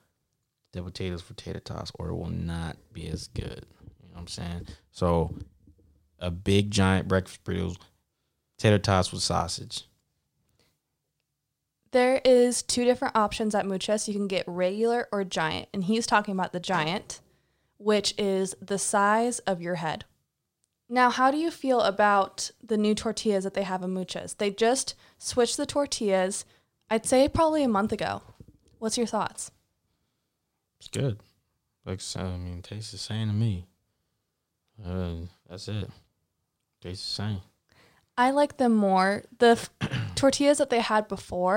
the potatoes for tater tots or it will not be as good. You know what I'm saying? So a big giant breakfast burrito. Is Tater tots with sausage. There is two different options at Muchas. You can get regular or giant, and he's talking about the giant, which is the size of your head. Now, how do you feel about the new tortillas that they have at Muchas? They just switched the tortillas. I'd say probably a month ago. What's your thoughts? It's good. Like I mean, taste is same to me. Uh, that's it. Tastes the same i like them more the f- tortillas that they had